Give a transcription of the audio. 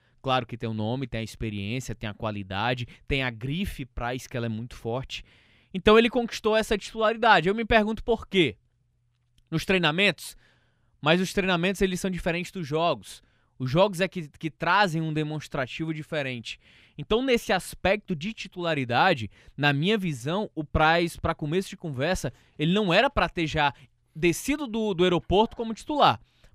Claro que tem o nome, tem a experiência, tem a qualidade, tem a grife, pra isso que ela é muito forte. Então ele conquistou essa titularidade. Eu me pergunto por quê? Nos treinamentos, mas os treinamentos eles são diferentes dos jogos. Os jogos é que, que trazem um demonstrativo diferente. Então, nesse aspecto de titularidade, na minha visão, o Praz, para começo de conversa, ele não era para ter já descido do, do aeroporto como titular.